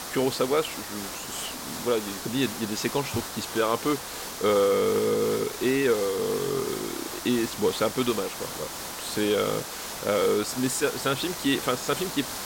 Curéau Savoie voilà il y a des séquences je trouve qui se perdent un peu euh, et, euh, et bon, c'est un peu dommage quoi voilà c'est euh, euh, mais c'est, c'est un film qui est enfin c'est un film qui est